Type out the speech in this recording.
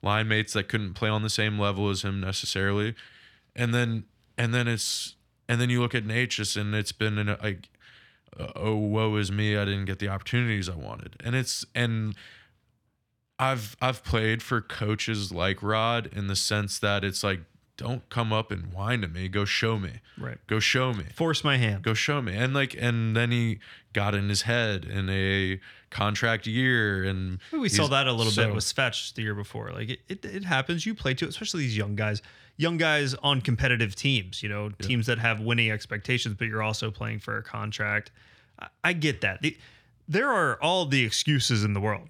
line mates that couldn't play on the same level as him necessarily and then and then it's and then you look at Natchez and it's been an, like oh woe is me i didn't get the opportunities i wanted and it's and i've i've played for coaches like rod in the sense that it's like don't come up and whine at me. Go show me. Right. Go show me. Force my hand. Go show me. And like, and then he got in his head in a contract year. And we saw that a little so, bit with Svetch the year before. Like it, it, it happens. You play to especially these young guys, young guys on competitive teams. You know, teams yeah. that have winning expectations, but you're also playing for a contract. I, I get that. The, there are all the excuses in the world,